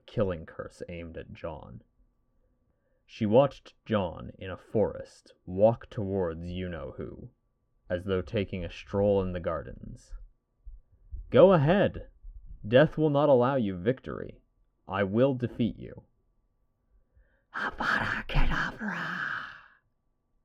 killing curse aimed at John. She watched John in a forest walk towards you know who, as though taking a stroll in the gardens. Go ahead! Death will not allow you victory. I will defeat you.